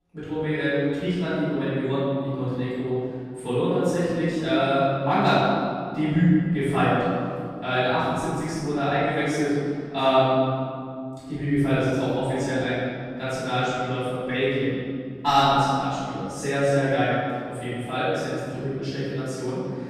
Mit, Rome- äh, mit Griechenland gegen Rumänien gewonnen, gegen Montenegro verloren tatsächlich. Äh, Mangala. Debüt gefeiert. Äh, in der 78. wurde er eingewechselt. Ähm, Debüt gefeiert ist jetzt auch offiziell ein Nationalspieler von Belgien. A-Nationalspieler. Sehr, sehr geil. Auf jeden Fall. Ist er jetzt nicht unbedingt eine schlechte Nation.